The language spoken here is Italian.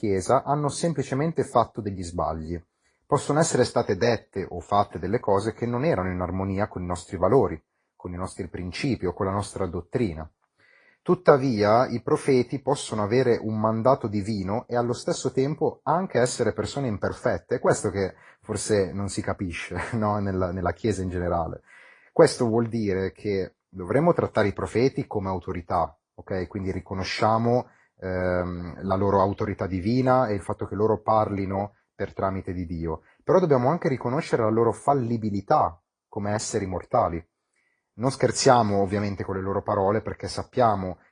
hanno semplicemente fatto degli sbagli. Possono essere state dette o fatte delle cose che non erano in armonia con i nostri valori, con i nostri principi o con la nostra dottrina. Tuttavia, i profeti possono avere un mandato divino e allo stesso tempo anche essere persone imperfette, questo che forse non si capisce no? nella, nella Chiesa in generale. Questo vuol dire che dovremmo trattare i profeti come autorità, ok? Quindi riconosciamo ehm, la loro autorità divina e il fatto che loro parlino per tramite di Dio. Però dobbiamo anche riconoscere la loro fallibilità come esseri mortali. Non scherziamo ovviamente con le loro parole perché sappiamo